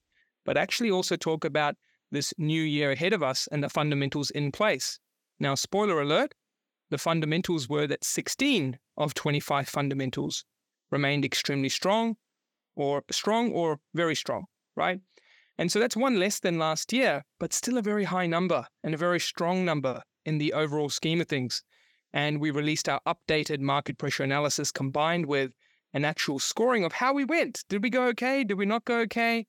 but actually also talk about this new year ahead of us and the fundamentals in place. Now, spoiler alert the fundamentals were that 16 of 25 fundamentals remained extremely strong or strong or very strong right and so that's one less than last year but still a very high number and a very strong number in the overall scheme of things and we released our updated market pressure analysis combined with an actual scoring of how we went did we go okay did we not go okay